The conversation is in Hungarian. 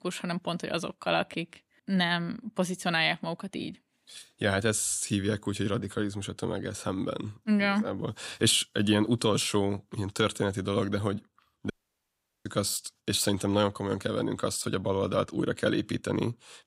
hanem pont, hogy azokkal, akik nem pozícionálják magukat így. Ja, hát ezt hívják úgy, hogy radikalizmus a tömeg szemben. Igen. És egy ilyen utolsó ilyen történeti dolog, de hogy de veszük azt, és szerintem nagyon komolyan kell vennünk azt, hogy a baloldalt újra kell építeni,